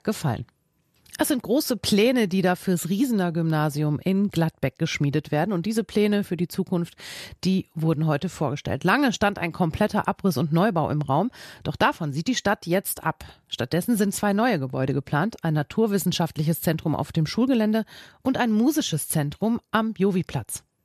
gefallen. Es sind große Pläne, die da fürs Riesener Gymnasium in Gladbeck geschmiedet werden. und diese Pläne für die Zukunft die wurden heute vorgestellt. Lange stand ein kompletter Abriss und Neubau im Raum, doch davon sieht die Stadt jetzt ab. Stattdessen sind zwei neue Gebäude geplant, ein naturwissenschaftliches Zentrum auf dem Schulgelände und ein musisches Zentrum am Joviplatz.